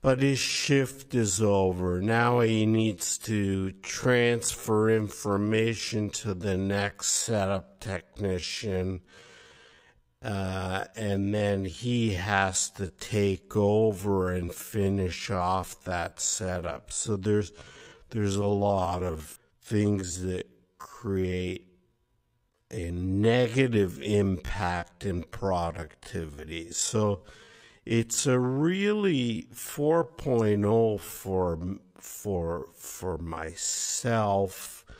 But his shift is over now. He needs to transfer information to the next setup technician. Uh, and then he has to take over and finish off that setup. So there's there's a lot of things that create a negative impact in productivity. So it's a really 4.0 for for for myself.